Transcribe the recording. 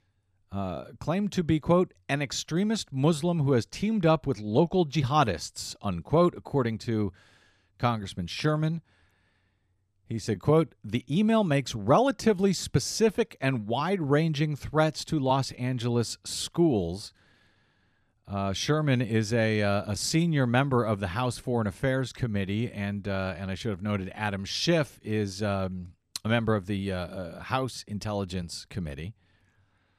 claimed to be, quote, an extremist Muslim who has teamed up with local jihadists, unquote, according to Congressman Sherman he said quote the email makes relatively specific and wide-ranging threats to Los Angeles schools. Uh, Sherman is a a senior member of the House Foreign Affairs Committee and uh, and I should have noted Adam Schiff is um, a member of the uh, House Intelligence Committee.